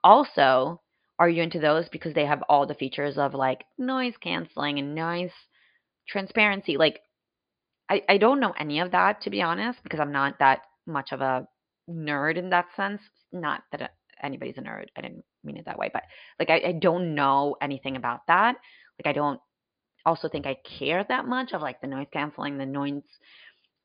also are you into those because they have all the features of like noise cancelling and noise transparency like I, I don't know any of that to be honest because i'm not that much of a nerd in that sense not that anybody's a nerd i didn't mean it that way but like i, I don't know anything about that like i don't also think i care that much of like the noise cancelling the noise